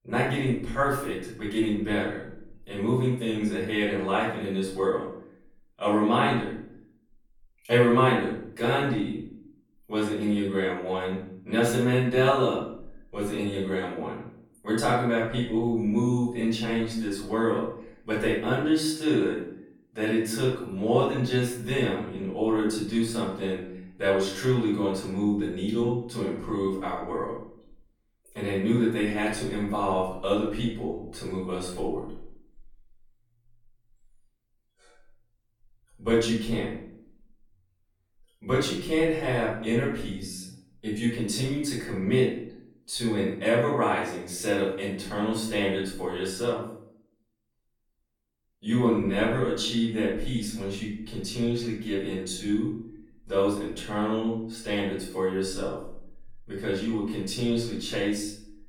not getting perfect, but getting better and moving things ahead in life and in this world a reminder a reminder gandhi was an enneagram 1 nelson mandela was an enneagram 1 we're talking about people who moved and changed this world but they understood that it took more than just them in order to do something that was truly going to move the needle to improve our world and they knew that they had to involve other people to move us forward but you can't. but you can't have inner peace if you continue to commit to an ever-rising set of internal standards for yourself. you will never achieve that peace once you continuously give in to those internal standards for yourself because you will continuously chase